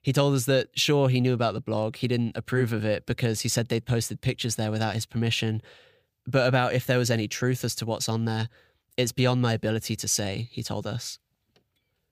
He told us that, sure, he knew about the blog. He didn't approve of it because he said they'd posted pictures there without his permission. But about if there was any truth as to what's on there, it's beyond my ability to say, he told us.